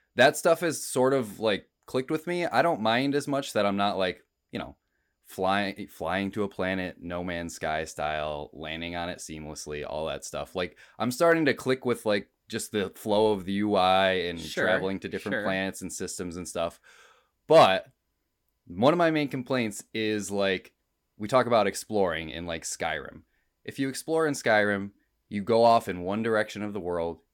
That stuff is sort of like clicked with me. I don't mind as much that I'm not like you know flying flying to a planet no man's sky style landing on it seamlessly all that stuff like i'm starting to click with like just the flow of the ui and sure, traveling to different sure. planets and systems and stuff but one of my main complaints is like we talk about exploring in like skyrim if you explore in skyrim you go off in one direction of the world